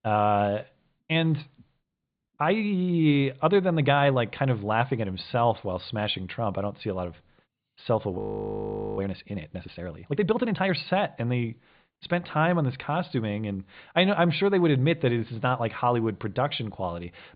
uh and. I, other than the guy like kind of laughing at himself while smashing Trump, I don't see a lot of self-awareness in it necessarily. Like they built an entire set and they spent time on this costuming. And I know, I'm sure they would admit that this is not like Hollywood production quality,